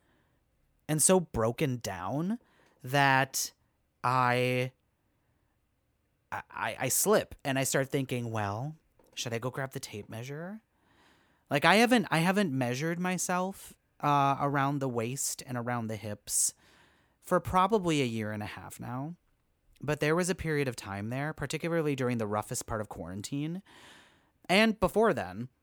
and so broken down that I I, I slip and I start thinking, well, should I go grab the tape measure? Like I haven't, I haven't measured myself uh, around the waist and around the hips for probably a year and a half now. But there was a period of time there, particularly during the roughest part of quarantine, and before then,